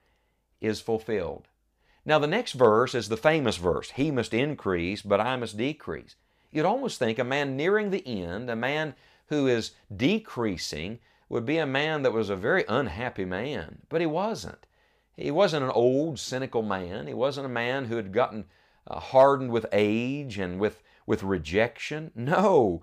is fulfilled. Now, the next verse is the famous verse, He must increase, but I must decrease. You'd almost think a man nearing the end, a man who is decreasing, would be a man that was a very unhappy man. But he wasn't. He wasn't an old, cynical man. He wasn't a man who had gotten hardened with age and with, with rejection. No.